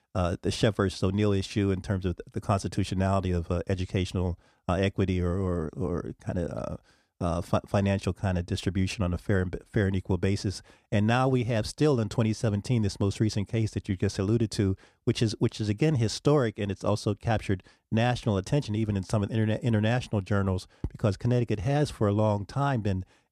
the Chef versus O'Neill issue in terms of the constitutionality of uh, educational uh, equity or, or, or kind of. Uh, uh, f- financial kind of distribution on a fair and b- fair and equal basis, and now we have still in twenty seventeen this most recent case that you just alluded to, which is which is again historic, and it's also captured national attention, even in some of internet international journals, because Connecticut has for a long time been